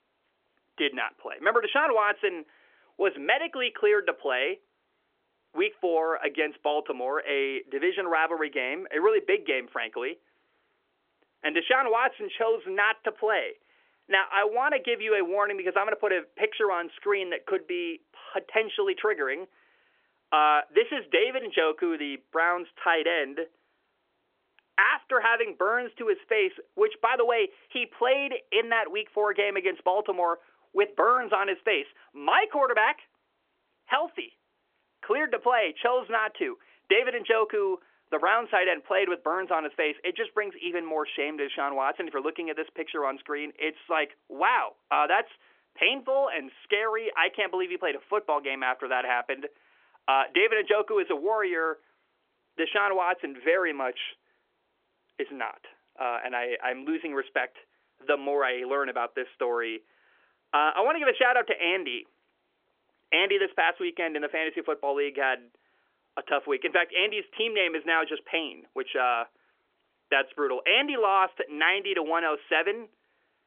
did not play. Remember, Deshaun Watson was medically cleared to play week four against Baltimore, a division rivalry game, a really big game, frankly. And Deshaun Watson chose not to play. Now, I want to give you a warning because I'm going to put a picture on screen that could be potentially triggering. Uh, this is David Njoku, the Browns tight end. After having burns to his face, which, by the way, he played in that week four game against Baltimore with burns on his face. My quarterback, healthy, cleared to play, chose not to. David Njoku, the Brown side end, played with burns on his face. It just brings even more shame to Deshaun Watson. If you're looking at this picture on screen, it's like, wow, uh, that's painful and scary. I can't believe he played a football game after that happened. Uh, David Njoku is a warrior. Deshaun Watson very much is not. Uh, and I, I'm losing respect the more I learn about this story. Uh, I want to give a shout out to Andy. Andy this past weekend in the Fantasy Football League had a tough week. In fact, Andy's team name is now just Payne, which uh, that's brutal. Andy lost 90 to 107.